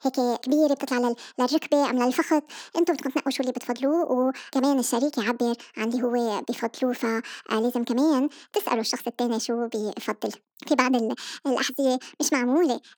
هيك كبيرة بتطلع للركبة أم للفخذ انتوا بدكم تنقوا شو اللي بتفضلوه وكمان الشريك يعبر عن اللي هو بفضلوه فلازم كمان تسألوا الشخص التاني شو بفضل في بعض الأحذية مش معمولة